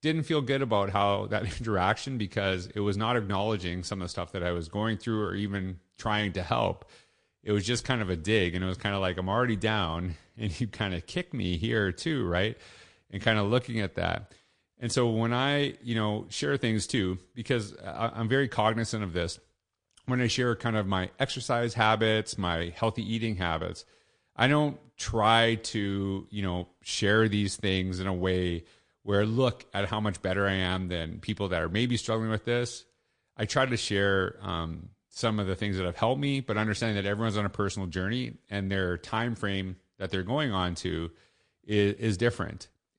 didn't feel good about how that interaction because it was not acknowledging some of the stuff that I was going through or even trying to help. It was just kind of a dig. And it was kind of like, I'm already down. And he kind of kick me here, too, right? And kind of looking at that. And so when I, you know, share things too, because I'm very cognizant of this, when I share kind of my exercise habits, my healthy eating habits, I don't try to, you know, share these things in a way. Where I look at how much better I am than people that are maybe struggling with this. I try to share um, some of the things that have helped me, but understanding that everyone's on a personal journey and their time frame that they're going on to is, is different.